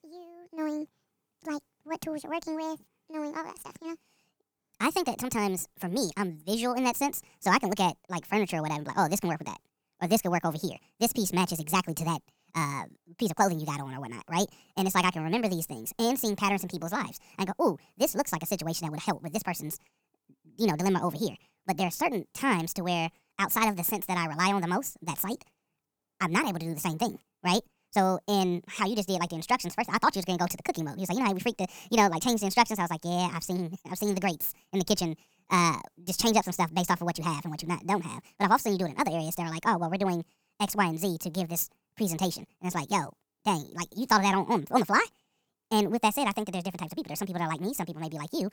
you, knowing like, what tools you're working with knowing all of that stuff you know. i think that sometimes for me i'm visual in that sense so i can look at like furniture or whatever and be like oh this can work with that or this could work over here this piece matches exactly to that uh piece of clothing you got on or whatnot right and it's like i can remember these things and seeing patterns in people's lives and go oh this looks like a situation that would help with this person's. You know, dilemma over here. But there are certain times to where outside of the sense that I rely on the most, that site, I'm not able to do the same thing. Right. So, in how you just did like the instructions first, I thought you was going to go to the cooking mode. He was like, you know, hey, we freaked the, you know, like change the instructions. I was like, yeah, I've seen, I've seen the grates in the kitchen. Uh, just change up some stuff based off of what you have and what you not don't have. But I've often seen you do it in other areas. that are like, "Oh, well, we're doing X, Y, and Z to give this presentation," and it's like, "Yo, dang!" Like you thought of that on on on the fly. And with that said, I think that there's different types of people. There's some people that are like me. Some people may be like you,